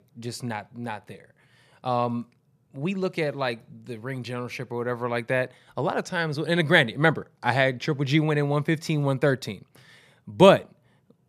just not not there. Um, we look at like the ring generalship or whatever like that. A lot of times, and granted, remember, I had triple G win in 115, 113. But